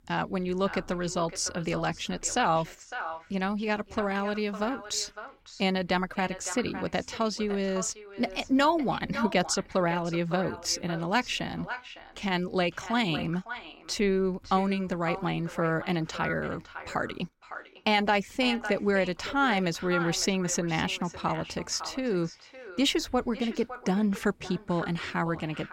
when you look at the results of the election itself, you know, he got a plurality of votes in a Democratic city. What that tells you is. No one who gets a plurality of votes in an election can lay claim to owning the right lane for an entire party. And I think that we're at a time as we're seeing this in national politics too. The issue is what we're going to get done for people and how we're going to get